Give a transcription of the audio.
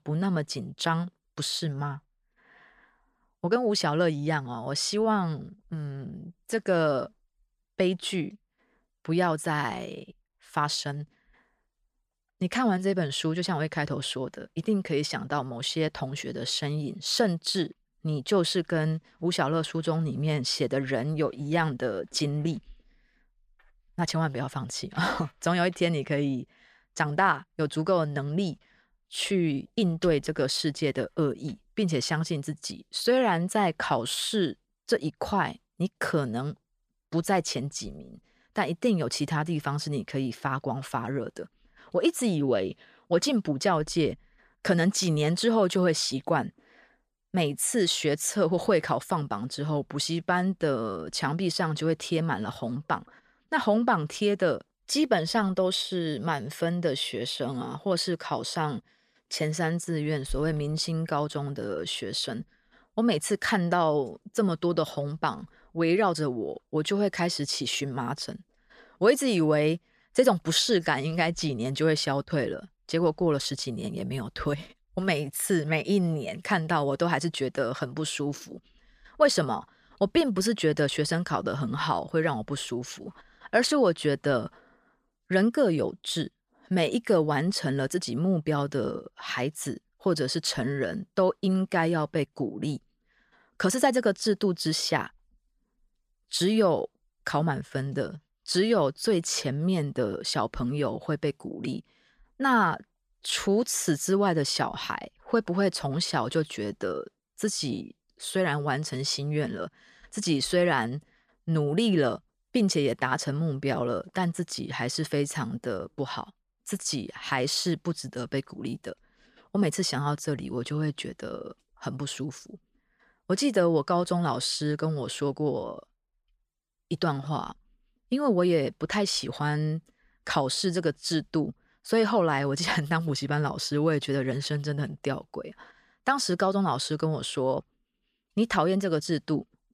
不那么紧张，不是吗？我跟吴小乐一样哦，我希望，嗯，这个悲剧不要再发生。你看完这本书，就像我一开头说的，一定可以想到某些同学的身影，甚至你就是跟吴小乐书中里面写的人有一样的经历，那千万不要放弃啊、哦！总有一天你可以长大，有足够的能力。去应对这个世界的恶意，并且相信自己。虽然在考试这一块，你可能不在前几名，但一定有其他地方是你可以发光发热的。我一直以为我进补教界，可能几年之后就会习惯，每次学测或会考放榜之后，补习班的墙壁上就会贴满了红榜。那红榜贴的基本上都是满分的学生啊，或是考上。前三志愿所谓明星高中的学生，我每次看到这么多的红榜围绕着我，我就会开始起荨麻疹。我一直以为这种不适感应该几年就会消退了，结果过了十几年也没有退。我每一次每一年看到，我都还是觉得很不舒服。为什么？我并不是觉得学生考得很好会让我不舒服，而是我觉得人各有志。每一个完成了自己目标的孩子，或者是成人，都应该要被鼓励。可是，在这个制度之下，只有考满分的，只有最前面的小朋友会被鼓励。那除此之外的小孩，会不会从小就觉得自己虽然完成心愿了，自己虽然努力了，并且也达成目标了，但自己还是非常的不好？自己还是不值得被鼓励的。我每次想到这里，我就会觉得很不舒服。我记得我高中老师跟我说过一段话，因为我也不太喜欢考试这个制度，所以后来我既然当补习班老师，我也觉得人生真的很吊诡。当时高中老师跟我说：“你讨厌这个制度